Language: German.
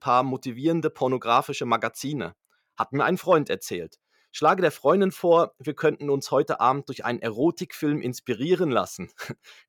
paar motivierende pornografische Magazine. Hat mir ein Freund erzählt. Schlage der Freundin vor, wir könnten uns heute Abend durch einen Erotikfilm inspirieren lassen.